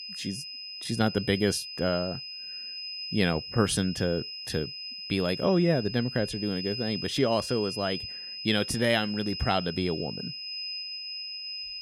she's she's not the biggest uh you know person to to be like oh yeah the democrats are doing a good thing but she also was like you know, today I'm really proud to be a woman.